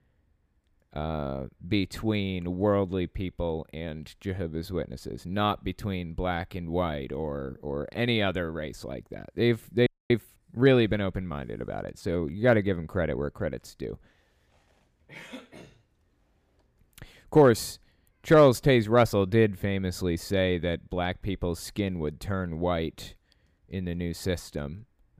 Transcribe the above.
between worldly people and jehovah's witnesses not between black and white or or any other race like that they've they've really been open-minded about it so you got to give them credit where credit's due of course charles taze russell did famously say that black people's skin would turn white in the new system